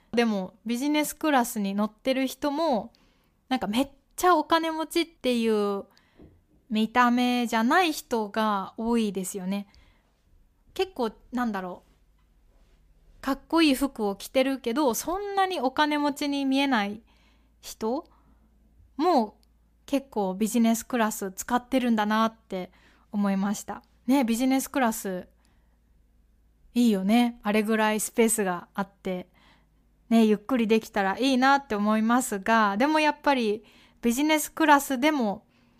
でもビジネスクラスに乗ってる人もなんかめっちゃお金持ちっていいいう見た目じゃない人が多いですよね結構なんだろうかっこいい服を着てるけどそんなにお金持ちに見えない人も結構ビジネスクラス使ってるんだなって思いました。ね、ビジネススクラスいいよねあれぐらいスペースがあって、ね、ゆっくりできたらいいなって思いますがでもやっぱりビジネスクラスでも